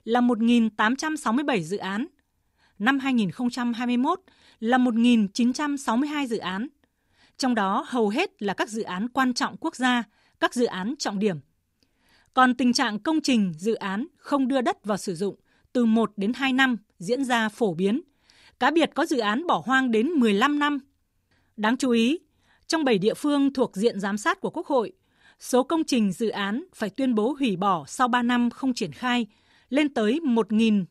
là 1.867 dự án, năm 2021 là 1.962 dự án, trong đó hầu hết là các dự án quan trọng quốc gia, các dự án trọng điểm. Còn tình trạng công trình, dự án không đưa đất vào sử dụng từ 1 đến 2 năm diễn ra phổ biến. Cá biệt có dự án bỏ hoang đến 15 năm. Đáng chú ý, trong 7 địa phương thuộc diện giám sát của Quốc hội, số công trình, dự án phải tuyên bố hủy bỏ sau 3 năm không triển khai lên tới